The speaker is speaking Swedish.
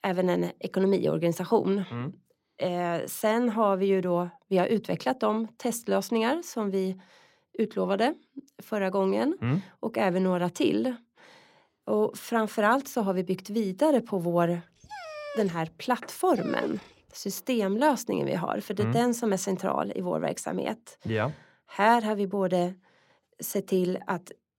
även en ekonomiorganisation. Mm. Eh, sen har vi ju då, vi har utvecklat de testlösningar som vi utlovade förra gången mm. och även några till. Och framförallt så har vi byggt vidare på vår den här plattformen, systemlösningen vi har för det är mm. den som är central i vår verksamhet. Ja. Här har vi både se till att